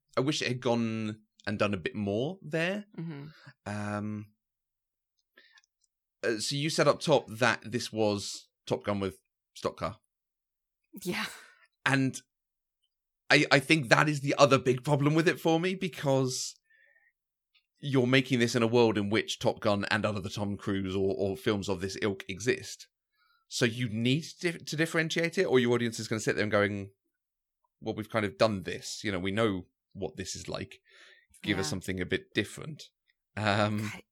i wish it had gone and done a bit more there. Mm-hmm. Um, uh, so you said up top that this was Top Gun with stock car. Yeah. And I, I think that is the other big problem with it for me because you're making this in a world in which Top Gun and other Tom Cruise or or films of this ilk exist. So you need to, to differentiate it, or your audience is going to sit there and going, "Well, we've kind of done this. You know, we know what this is like." give yeah. us something a bit different um